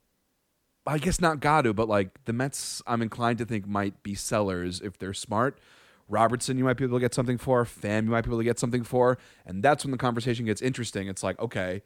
I guess not got to but like the Mets. I'm inclined to think might be sellers if they're smart. Robertson, you might be able to get something for. Fam, you might be able to get something for. And that's when the conversation gets interesting. It's like, okay,